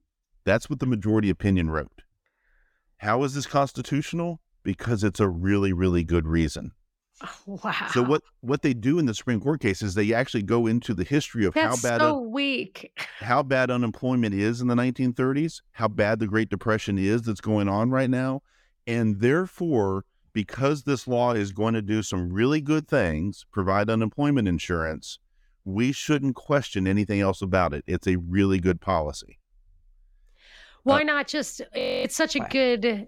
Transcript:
that's what the majority opinion wrote how is this constitutional because it's a really really good reason. Oh, wow so what what they do in the supreme court case is they actually go into the history of that's how bad so un- weak. how bad unemployment is in the 1930s how bad the great depression is that's going on right now and therefore because this law is going to do some really good things provide unemployment insurance we shouldn't question anything else about it it's a really good policy why uh, not just it's such a why? good